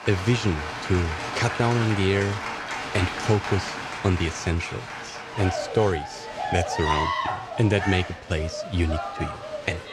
a vision to cut down on gear and focus on the essentials and stories that surround you and that make a place unique to you. And